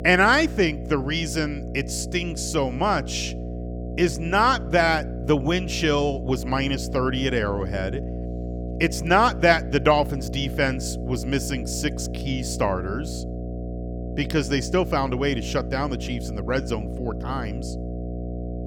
And I think the reason it stings so much. Is not that the wind chill was minus 30 at Arrowhead. It's not that the Dolphins defense was missing six key starters because they still found a way to shut down the Chiefs in the red zone four times.